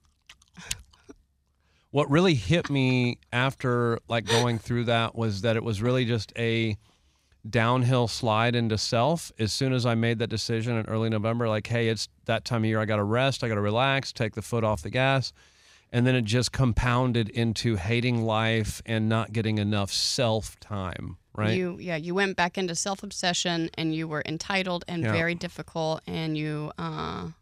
what really hit me after like going through that was that it was really just a downhill slide into self as soon as i made that decision in early november like hey it's that time of year i gotta rest i gotta relax take the foot off the gas and then it just compounded into hating life and not getting enough self time right you yeah you went back into self-obsession and you were entitled and yeah. very difficult and you uh